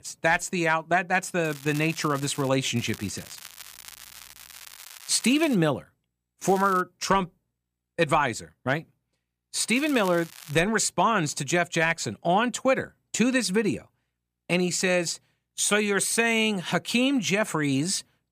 That's the out that that's the, the nature of this relationship, he says. Stephen Miller, former Trump advisor, right? Stephen Miller then responds to Jeff Jackson on Twitter. To this video, and he says, "So you're saying Hakeem Jeffries'